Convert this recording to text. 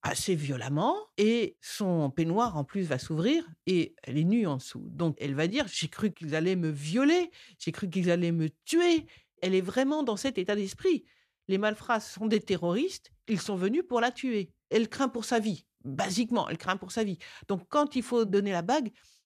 assez violemment, et son peignoir, en plus, va s'ouvrir, et elle est nue en dessous. Donc, elle va dire, j'ai cru qu'ils allaient me violer, j'ai cru qu'ils allaient me tuer. Elle est vraiment dans cet état d'esprit. Les malfras sont des terroristes, ils sont venus pour la tuer. Elle craint pour sa vie, basiquement, elle craint pour sa vie. Donc, quand il faut donner la bague,